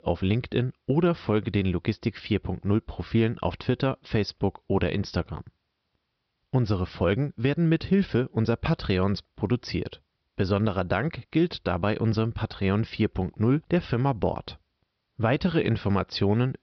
auf LinkedIn oder folge den Logistik 4.0 Profilen auf Twitter, Facebook oder Instagram. Unsere Folgen werden mit Hilfe unserer Patreons produziert. Besonderer Dank gilt dabei unserem Patreon 4.0 der Firma BORD. Weitere Informationen,